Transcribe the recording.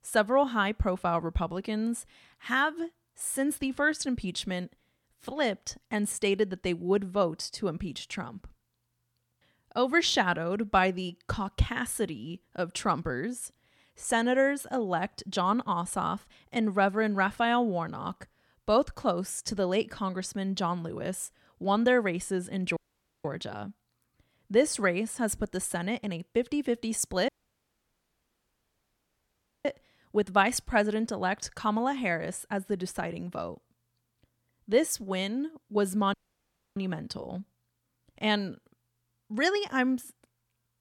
Several high profile Republicans have, since the first impeachment, flipped and stated that they would vote to impeach Trump. Overshadowed by the caucasity of Trumpers, Senators elect John Ossoff and Reverend Raphael Warnock, both close to the late Congressman John Lewis, won their races in Georgia. This race has put the Senate in a 50 50 split with Vice President elect Kamala Harris as the deciding vote. This win was monumental. And really, I'm